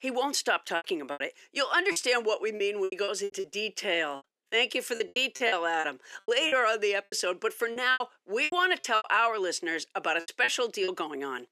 he won't stop talking about it. You'll understand what we mean when he goes into detail. Thank you for the detail, Adam, later on the episode. But for now, we want to tell our listeners about a special deal going on.